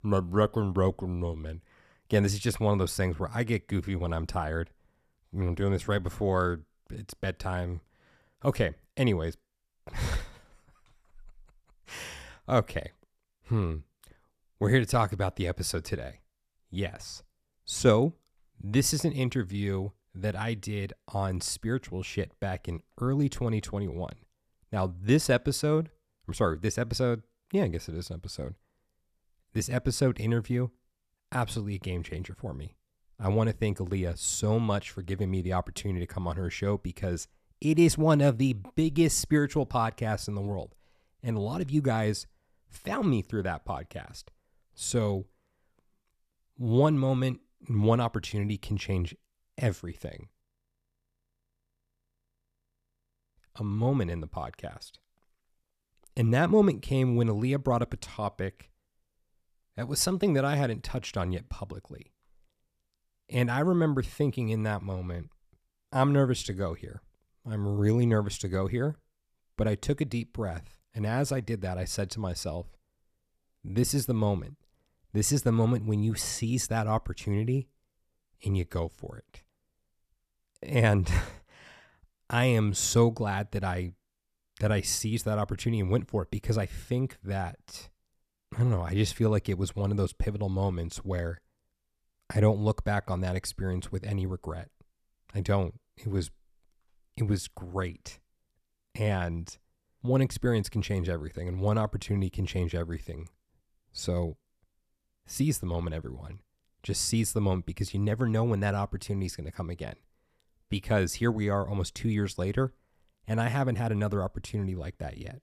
my Brooklyn, broken moment. Again, this is just one of those things where I get goofy when I'm tired. I'm doing this right before it's bedtime. Okay. Anyways. okay. Hmm. We're here to talk about the episode today. Yes. So this is an interview. That I did on spiritual shit back in early 2021. Now this episode, I'm sorry, this episode, yeah, I guess it is an episode. This episode interview, absolutely a game changer for me. I want to thank Alia so much for giving me the opportunity to come on her show because it is one of the biggest spiritual podcasts in the world, and a lot of you guys found me through that podcast. So one moment, one opportunity can change. Everything. a moment in the podcast. And that moment came when Aliyah brought up a topic that was something that I hadn't touched on yet publicly. And I remember thinking in that moment, I'm nervous to go here. I'm really nervous to go here. But I took a deep breath. And as I did that, I said to myself, This is the moment. This is the moment when you seize that opportunity and you go for it. And I am so glad that I, that I seized that opportunity and went for it because I think that, I don't know, I just feel like it was one of those pivotal moments where I don't look back on that experience with any regret. I don't. It was it was great. And one experience can change everything and one opportunity can change everything. So seize the moment, everyone. Just seize the moment because you never know when that opportunity is going to come again. Because here we are almost two years later, and I haven't had another opportunity like that yet.